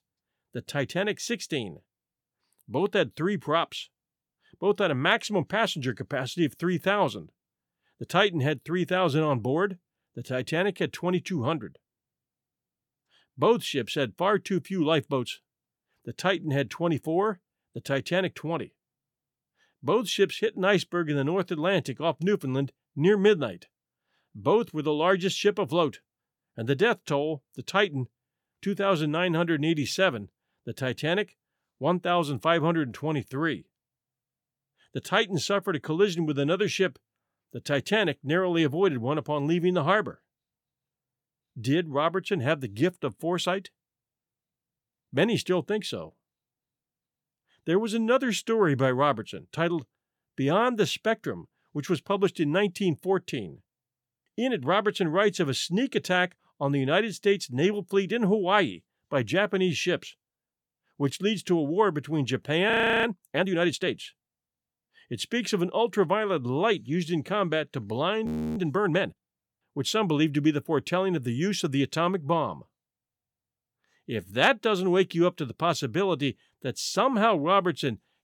the Titanic, 16. Both had three props. Both had a maximum passenger capacity of 3,000. The Titan had 3,000 on board. The Titanic had 2,200. Both ships had far too few lifeboats. The Titan had 24, the Titanic 20. Both ships hit an iceberg in the North Atlantic off Newfoundland near midnight. Both were the largest ship afloat, and the death toll, the Titan, 2,987, the Titanic, 1,523. The Titan suffered a collision with another ship. The Titanic narrowly avoided one upon leaving the harbor. Did Robertson have the gift of foresight? Many still think so. There was another story by Robertson titled Beyond the Spectrum, which was published in 1914. In it, Robertson writes of a sneak attack on the United States naval fleet in Hawaii by Japanese ships, which leads to a war between Japan and the United States. It speaks of an ultraviolet light used in combat to blind and burn men, which some believe to be the foretelling of the use of the atomic bomb. If that doesn't wake you up to the possibility that somehow Robertson